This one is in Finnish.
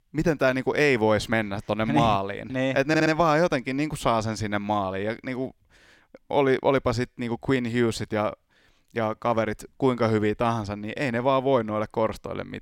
miten tämä niinku ei voisi mennä tuonne niin, maaliin. Niin. Et ne vaan jotenkin niinku saa sen sinne maaliin. Ja niinku, oli, olipa sitten niinku Queen Hughesit ja ja kaverit kuinka hyviä tahansa, niin ei ne vaan voi noille korstoille